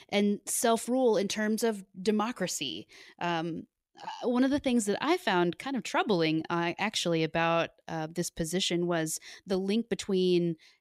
and self rule in terms of democracy? Um, uh, one of the things that i found kind of troubling uh, actually about uh, this position was the link between